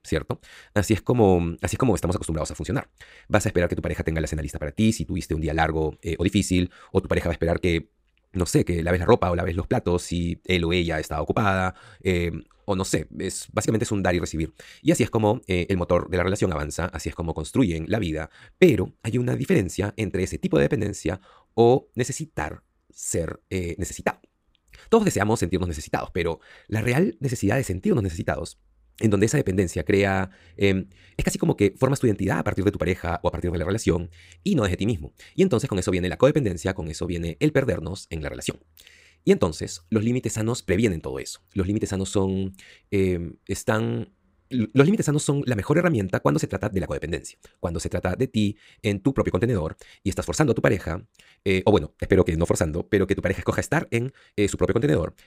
¿cierto? Así es, como, así es como estamos acostumbrados a funcionar. Vas a esperar que tu pareja tenga la cena lista para ti si tuviste un día largo eh, o difícil o tu pareja va a esperar que... No sé que laves la ropa o laves los platos, si él o ella está ocupada, eh, o no sé. Es, básicamente es un dar y recibir. Y así es como eh, el motor de la relación avanza, así es como construyen la vida, pero hay una diferencia entre ese tipo de dependencia o necesitar ser eh, necesitado. Todos deseamos sentirnos necesitados, pero. La real necesidad de sentirnos necesitados, en donde esa dependencia crea... Eh, es casi como que formas tu identidad a partir de tu pareja o a partir de la relación y no de ti mismo. Y entonces con eso viene la codependencia, con eso viene el perdernos en la relación. Y entonces los límites sanos previenen todo eso. Los límites sanos son... Eh, están... Los límites sanos son la mejor herramienta cuando se trata de la codependencia, cuando se trata de ti en tu propio contenedor y estás forzando a tu pareja, eh, o bueno, espero que no forzando, pero que tu pareja escoja estar en eh, su propio contenedor